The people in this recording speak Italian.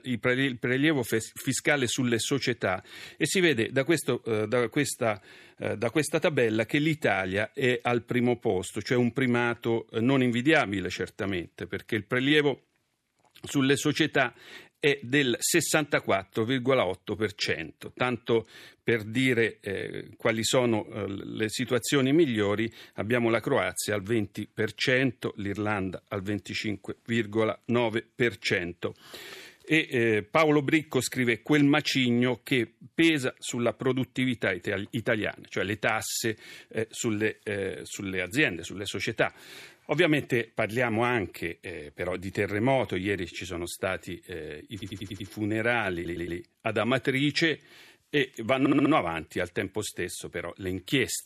il prelievo fiscale sulle società, e si vede da questo, da, questa, da questa tabella che l'Italia è al primo posto, cioè un primato non invidiabile, certamente perché il prelievo sulle società è del 64,8%. Tanto per dire quali sono le situazioni migliori. Abbiamo la Croazia al 20%, l'Irlanda al 25,9%. E, eh, Paolo Bricco scrive quel macigno che pesa sulla produttività ital- italiana, cioè le tasse eh, sulle, eh, sulle aziende, sulle società. Ovviamente parliamo anche eh, però di terremoto, ieri ci sono stati eh, i funerali ad Amatrice. E vanno avanti al tempo stesso, però, le